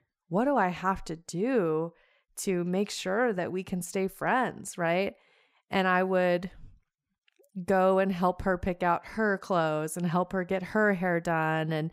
What do I have to do?" to make sure that we can stay friends, right? And I would go and help her pick out her clothes and help her get her hair done and